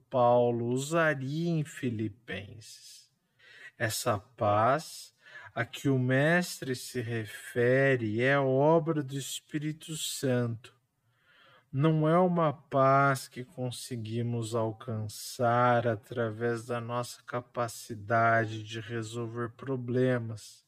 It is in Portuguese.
Paulo usaria em Filipenses. Essa paz a que o mestre se refere é obra do Espírito Santo. Não é uma paz que conseguimos alcançar através da nossa capacidade de resolver problemas.